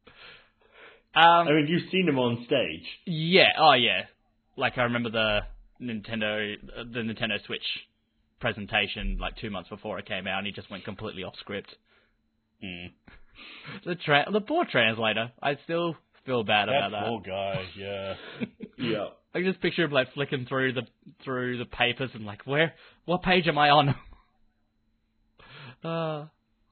Um, I mean, you've seen him on stage. Yeah. Oh, yeah. Like I remember the Nintendo, the Nintendo Switch presentation, like two months before it came out, and he just went completely off script. Mm. The tra- the poor translator. I still feel bad that about poor that poor guy. Yeah. yeah. I just picture him like flicking through the through the papers and like, where? What page am I on? uh